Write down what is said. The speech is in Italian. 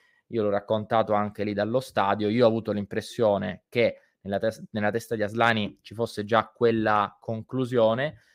io l'ho raccontato anche lì dallo stadio. Io ho avuto l'impressione che nella testa di Aslani ci fosse già quella conclusione.